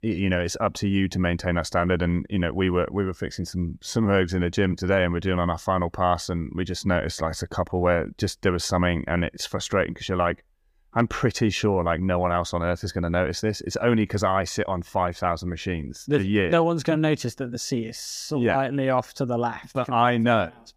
you know it's up to you to maintain that standard. And you know we were we were fixing some some bugs in the gym today, and we're doing on our final pass, and we just noticed like a couple where just there was something, and it's frustrating because you're like. I'm pretty sure like no one else on earth is going to notice this. It's only because I sit on 5,000 machines the, a year. No one's going to notice that the sea is slightly yeah. off to the left. But I know. Hands,